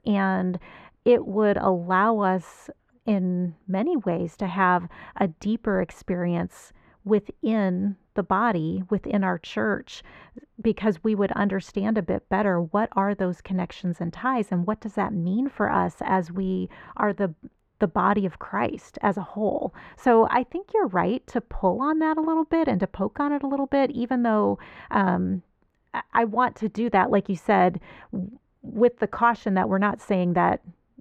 and it would allow us in many ways to have a deeper experience within the body within our church because we would understand a bit better what are those connections and ties and what does that mean for us as we are the the body of Christ as a whole so I think you're right to pull on that a little bit and to poke on it a little bit even though um, I want to do that like you said with the caution that we're not saying that,